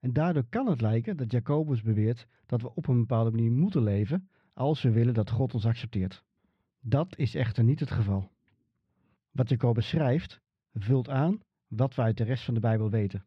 en daardoor kan het lijken dat Jacobus beweert dat we op een bepaalde manier moeten leven als we willen dat God ons accepteert. Dat is echter niet het geval. Wat Jacobus schrijft, vult aan. Wat we uit de rest van de Bijbel weten.